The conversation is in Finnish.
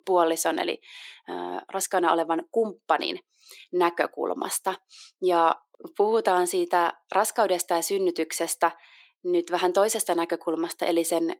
puolison eli raskaana olevan kumppanin näkökulmasta ja puhutaan siitä raskaudesta ja synnytyksestä nyt vähän toisesta näkökulmasta, eli sen